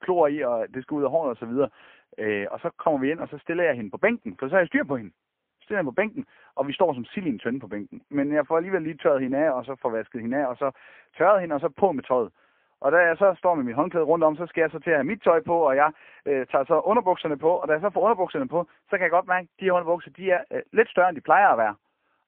klor i, og det skal ud af håret og så videre. Øh, og så kommer vi ind, og så stiller jeg hende på bænken, for så har jeg styr på hende. stiller jeg på bænken, og vi står som sild i på bænken. Men jeg får alligevel lige tørret hende af, og så får vasket hende af, og så tørret hende, og så på med tøjet. Og da jeg så står med min håndklæde rundt om, så skal jeg så til at have mit tøj på, og jeg øh, tager så underbukserne på. Og da jeg så får underbukserne på, så kan jeg godt mærke, at de her underbukser, de er øh, lidt større, end de plejer at være.